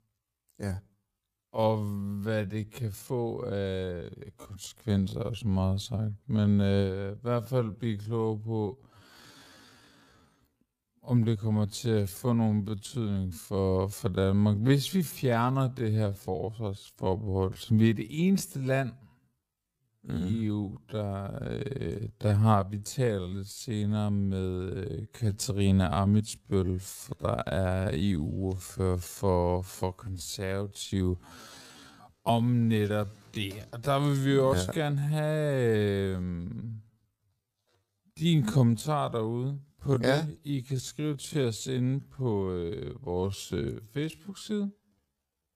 Ja. Og hvad det kan få af konsekvenser, som meget sagt. Men øh, i hvert fald blive klogere på, om det kommer til at få nogen betydning for, for Danmark. Hvis vi fjerner det her forsvarsforbehold, som er det eneste land i ja. EU, der, der har, vi taler lidt senere med Katharina Amitsbøl, for der er EU-ordfører for, for konservative, om netop det. Og der vil vi ja. også gerne have. Øh, din kommentar derude på ja. det. I kan skrive til os inde på øh, vores Facebook-side.